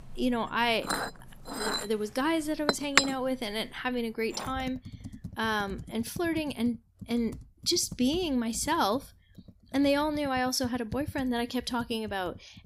you know, I, there was guys that I was hanging out with and having a great time, um, and flirting and and just being myself. And they all knew I also had a boyfriend that I kept talking about,